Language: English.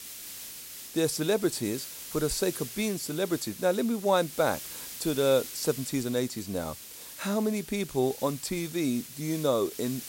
they're celebrities for the sake of being celebrities now let me wind back to the 70s and 80s now how many people on tv do you know in